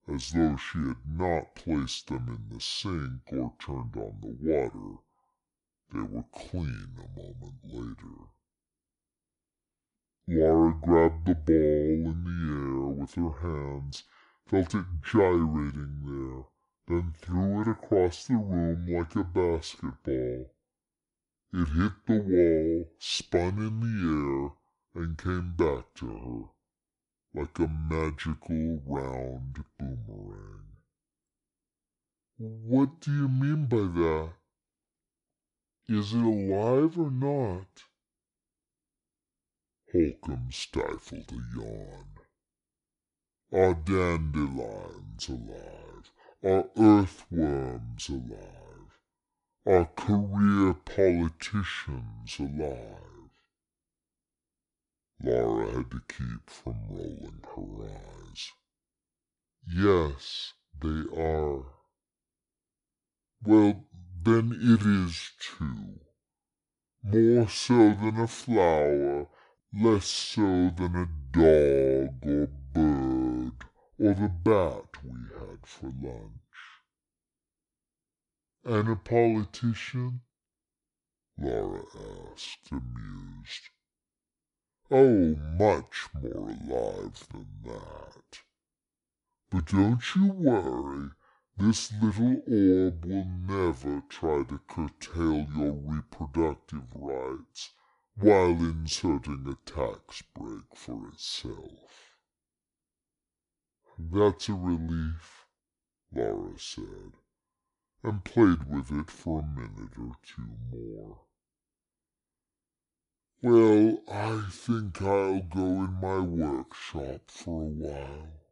as though she had not placed them in the sink or turned on the water, they were clean a moment later. Lara grabbed the ball in the air with her hands, felt it gyrating there, then threw it across the room like a basketball. It hit the wall, spun in the air, and came back to her like a magical round boomerang. What do you mean by that? Is it alive or not? Holcomb stifled a yawn. Are dandelions alive? Are earthworms alive? Are career politicians alive? Lara had to keep from rolling her eyes. Yes, they are. Well, then it is too. More so than a flower, less so than a dog or bird or the bat we had for lunch. And a politician? Laura asked, amused. Oh, much more alive than that. But don't you worry, this little orb will never try to curtail your reproductive rights while inserting a tax break for itself. That's a relief, Laura said, and played with it for a minute or two more. Well, I think I'll go in my workshop for a while,